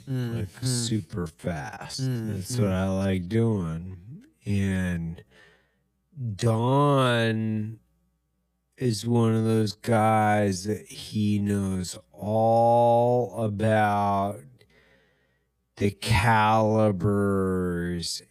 like super fast. Mm-hmm. That's what I like doing. And Don is one of those guys that he knows all about the calibers